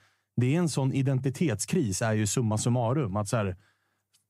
Det är en sån identitetskris, är ju summa summarum. Att så här,